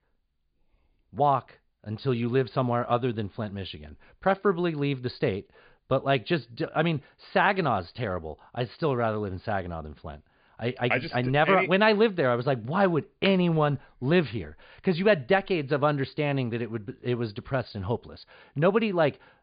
walk until you live somewhere other than Flint, Michigan. Preferably leave the state, but like just I mean Saginaw is terrible. I'd still rather live in Saginaw than Flint. I I, I, just, I never I mean, when I lived there I was like why would anyone live here because you had decades of understanding that it would it was depressed and hopeless nobody like